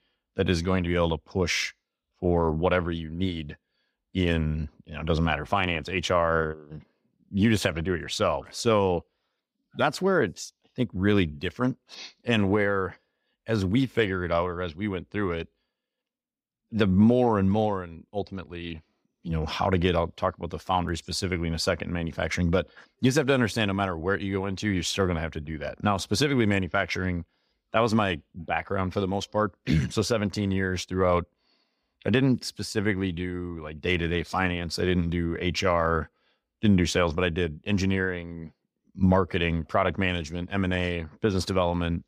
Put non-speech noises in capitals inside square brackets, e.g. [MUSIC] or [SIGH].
that is going to be able to push for whatever you need in you know, it doesn't matter finance, HR., you just have to do it yourself. So that's where it's, I think, really different, and where, as we figure it out or as we went through it, the more and more, and ultimately you know how to get i'll talk about the foundry specifically in a second manufacturing but you just have to understand no matter where you go into you're still going to have to do that now specifically manufacturing that was my background for the most part [CLEARS THROAT] so 17 years throughout i didn't specifically do like day-to-day finance i didn't do hr didn't do sales but i did engineering marketing product management m&a business development